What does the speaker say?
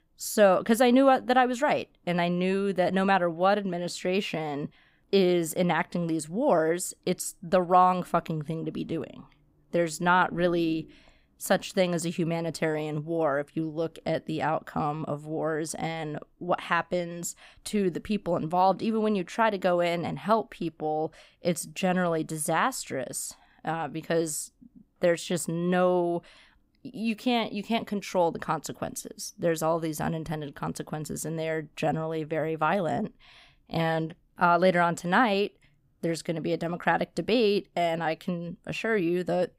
So, because I knew that I was right. And I knew that no matter what administration is enacting these wars, it's the wrong fucking thing to be doing. There's not really such thing as a humanitarian war if you look at the outcome of wars and what happens to the people involved even when you try to go in and help people it's generally disastrous uh, because there's just no you can't you can't control the consequences there's all these unintended consequences and they're generally very violent and uh, later on tonight there's going to be a democratic debate and i can assure you that